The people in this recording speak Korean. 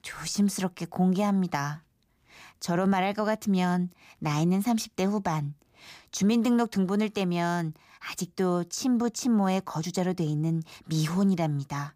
조심스럽게 공개합니다. 저로 말할 것 같으면 나이는 30대 후반, 주민등록등본을 떼면 아직도 친부, 친모의 거주자로 돼 있는 미혼이랍니다.